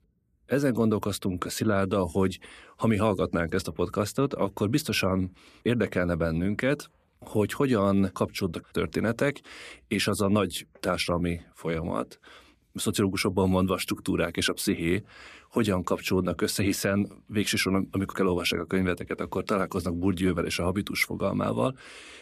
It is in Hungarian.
Ezen gondolkoztunk a Szilárda, hogy ha mi hallgatnánk ezt a podcastot, akkor biztosan érdekelne bennünket, hogy hogyan kapcsolódnak a történetek és az a nagy társadalmi folyamat. A szociológusokban mondva a struktúrák és a psziché hogyan kapcsolódnak össze, hiszen végsősorban, amikor elolvassák a könyveteket, akkor találkoznak burgyővel és a habitus fogalmával,